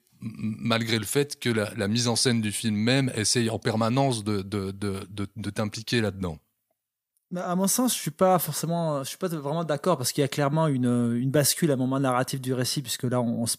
malgré le fait que la, la mise en scène du film même essaye en permanence de de, de, de, de t'impliquer là-dedans. À mon sens, je suis pas forcément, je suis pas vraiment d'accord parce qu'il y a clairement une une bascule à un moment narratif du récit puisque là on, on